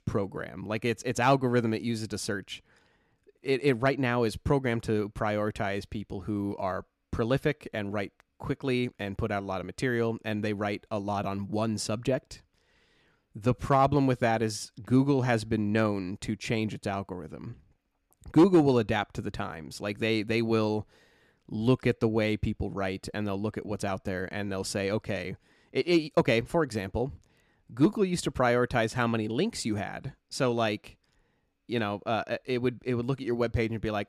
program. Like its its algorithm it uses it to search. It it right now is programmed to prioritize people who are prolific and write quickly and put out a lot of material and they write a lot on one subject. The problem with that is Google has been known to change its algorithm. Google will adapt to the times. Like they, they will look at the way people write, and they'll look at what's out there, and they'll say, "Okay, it, it, okay. For example, Google used to prioritize how many links you had. So, like, you know, uh, it would it would look at your web page and be